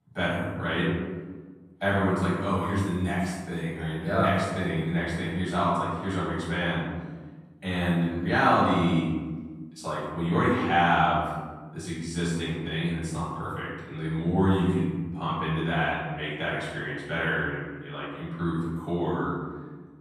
better right everyone's like oh here's the next thing right yeah. the next thing and the next thing here's how it's like here's how we expand and in reality it's like well you already have this existing thing and it's not perfect and the more you can pump into that and make that experience better and like improve the core